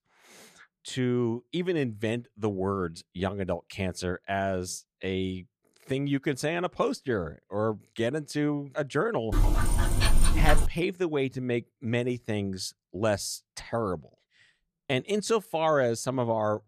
to even invent the words young adult cancer as a thing you could say on a poster or get into a journal had paved the way to make many things less terrible and insofar as some of our